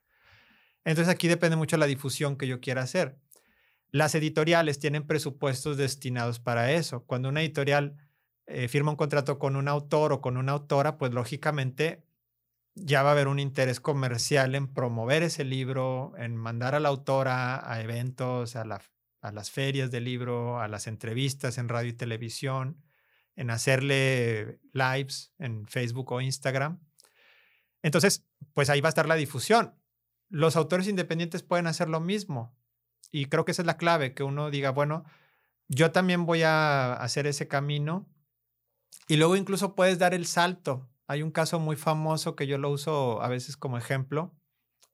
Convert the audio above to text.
Entonces, aquí depende mucho la difusión que yo quiera hacer. Las editoriales tienen presupuestos destinados para eso. Cuando una editorial... Eh, firma un contrato con un autor o con una autora, pues lógicamente ya va a haber un interés comercial en promover ese libro, en mandar a la autora a eventos, a, la, a las ferias del libro, a las entrevistas en radio y televisión, en hacerle lives en Facebook o Instagram. Entonces, pues ahí va a estar la difusión. Los autores independientes pueden hacer lo mismo. Y creo que esa es la clave, que uno diga, bueno... Yo también voy a hacer ese camino y luego incluso puedes dar el salto. Hay un caso muy famoso que yo lo uso a veces como ejemplo